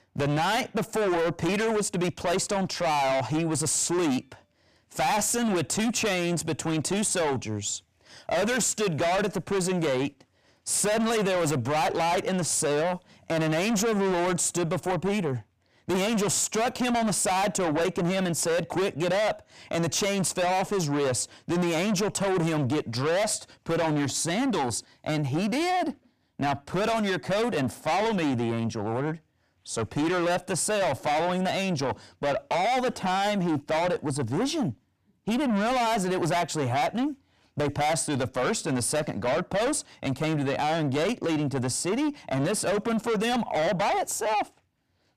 The night before Peter was to be placed on trial, he was asleep, fastened with two chains between two soldiers. Others stood guard at the prison gate. Suddenly, there was a bright light in the cell, and an angel of the Lord stood before Peter. The angel struck him on the side to awaken him and said, Quick, get up. And the chains fell off his wrists. Then the angel told him, Get dressed, put on your sandals, and he did. Now put on your coat and follow me, the angel ordered. So Peter left the cell following the angel, but all the time he thought it was a vision. He didn't realize that it was actually happening. They passed through the first and the second guard posts and came to the iron gate leading to the city, and this opened for them all by itself.